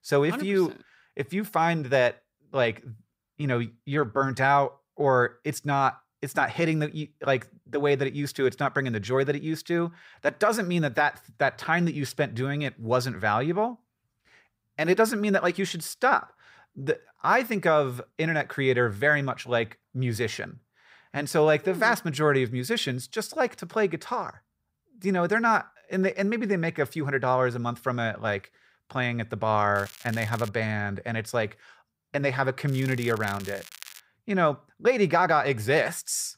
So if 100%. you if you find that like you know you're burnt out or it's not it's not hitting the like the way that it used to, it's not bringing the joy that it used to. That doesn't mean that that, that time that you spent doing it wasn't valuable. And it doesn't mean that like you should stop. The, I think of internet creator very much like musician. And so like the vast majority of musicians just like to play guitar. You know, they're not and they and maybe they make a few hundred dollars a month from it, like playing at the bar and they have a band and it's like and they have a community around it. You know, Lady Gaga exists.